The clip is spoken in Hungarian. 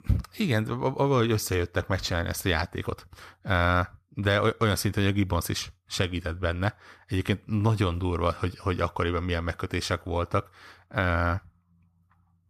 igen, valahogy összejöttek megcsinálni ezt a játékot. E, de olyan szinte, hogy a Gibbons is segített benne. Egyébként nagyon durva, hogy, hogy akkoriban milyen megkötések voltak. E,